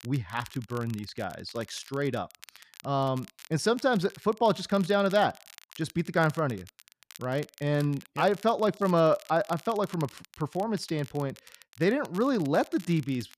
we have to burn these guys like straight up um, and sometimes football just comes down to that just beat the guy in front of you right and yeah. i felt like from a i felt like from a performance standpoint they didn't really let the dbs